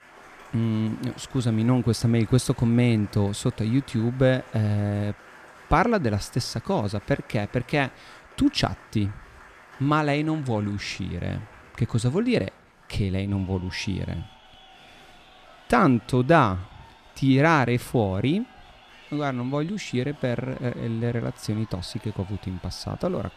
Mm, scusami, non questa mail, questo commento sotto YouTube, eh, parla della stessa cosa, perché? Perché tu chatti, ma lei non vuole uscire. Che cosa vuol dire che lei non vuole uscire? Tanto da tirare fuori, guarda, non voglio uscire per eh, le relazioni tossiche che ho avuto in passato. Allora,